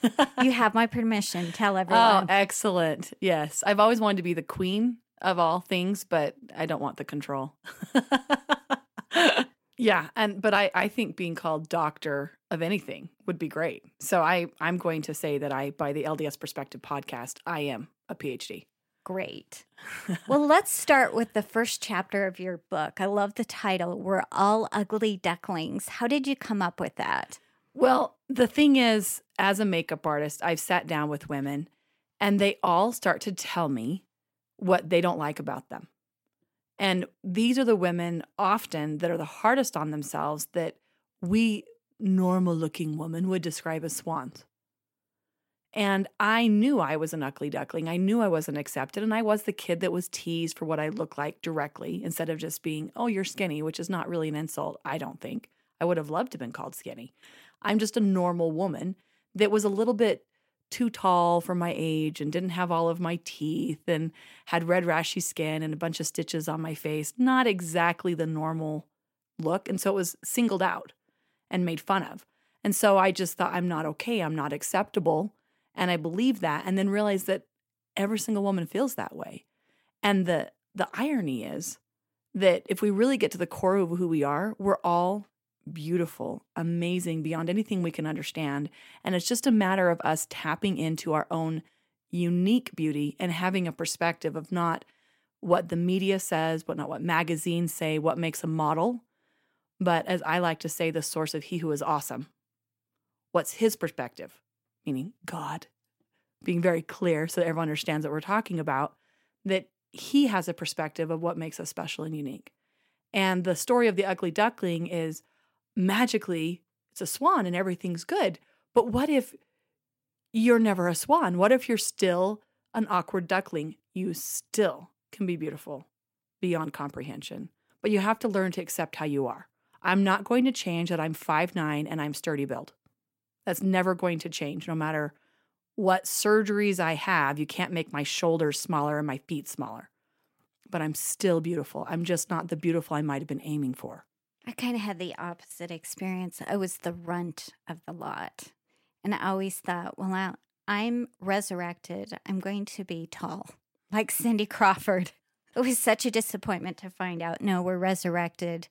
you have my permission. Tell everyone. Oh, excellent. Yes. I've always wanted to be the queen of all things, but I don't want the control. Yeah. And, but I, I think being called doctor of anything would be great. So I, I'm going to say that I, by the LDS Perspective podcast, I am a PhD. Great. well, let's start with the first chapter of your book. I love the title We're All Ugly Ducklings. How did you come up with that? Well, the thing is, as a makeup artist, I've sat down with women and they all start to tell me what they don't like about them and these are the women often that are the hardest on themselves that we normal looking women would describe as swans. and i knew i was an ugly duckling i knew i wasn't accepted and i was the kid that was teased for what i looked like directly instead of just being oh you're skinny which is not really an insult i don't think i would have loved to have been called skinny i'm just a normal woman that was a little bit too tall for my age and didn't have all of my teeth and had red rashy skin and a bunch of stitches on my face, not exactly the normal look. And so it was singled out and made fun of. And so I just thought I'm not okay. I'm not acceptable. And I believe that and then realized that every single woman feels that way. And the the irony is that if we really get to the core of who we are, we're all beautiful, amazing beyond anything we can understand. And it's just a matter of us tapping into our own unique beauty and having a perspective of not what the media says, but not what magazines say, what makes a model, but as I like to say, the source of he who is awesome. What's his perspective? Meaning God. Being very clear so that everyone understands what we're talking about, that he has a perspective of what makes us special and unique. And the story of the ugly duckling is Magically, it's a swan and everything's good. But what if you're never a swan? What if you're still an awkward duckling? You still can be beautiful beyond comprehension, but you have to learn to accept how you are. I'm not going to change that. I'm 5'9 and I'm sturdy built. That's never going to change. No matter what surgeries I have, you can't make my shoulders smaller and my feet smaller. But I'm still beautiful. I'm just not the beautiful I might have been aiming for. I kind of had the opposite experience. I was the runt of the lot. And I always thought, well, I'm resurrected. I'm going to be tall like Cindy Crawford. It was such a disappointment to find out no, we're resurrected